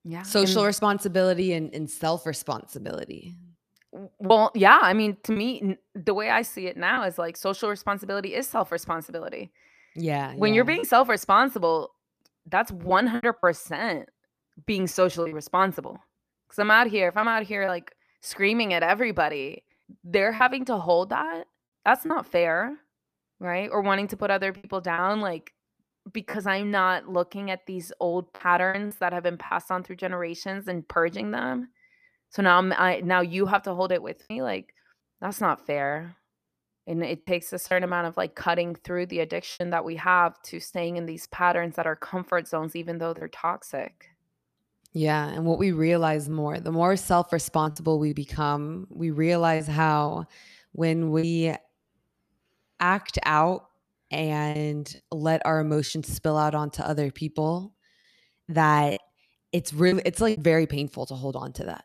Yeah. Social in, responsibility and, and self responsibility. Well, yeah. I mean, to me, the way I see it now is like social responsibility is self responsibility. Yeah. When yeah. you're being self responsible, that's 100% being socially responsible. Because I'm out here, if I'm out here like screaming at everybody, they're having to hold that that's not fair right or wanting to put other people down like because i'm not looking at these old patterns that have been passed on through generations and purging them so now i'm I, now you have to hold it with me like that's not fair and it takes a certain amount of like cutting through the addiction that we have to staying in these patterns that are comfort zones even though they're toxic yeah and what we realize more the more self-responsible we become we realize how when we Act out and let our emotions spill out onto other people. That it's really, it's like very painful to hold on to